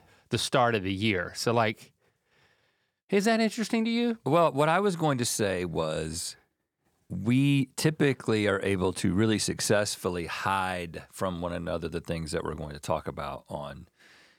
The start of the year, so like, is that interesting to you? Well, what I was going to say was, we typically are able to really successfully hide from one another the things that we're going to talk about on